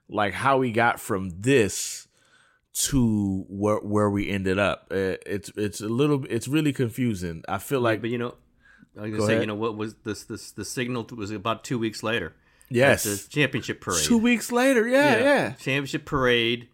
like how he got from this to where where we ended up. Uh, it's it's a little it's really confusing. I feel yeah, like But you know I was go gonna ahead. say you know what was this this the signal was about two weeks later. Yes the championship parade. Two weeks later, yeah you know, yeah. Championship parade.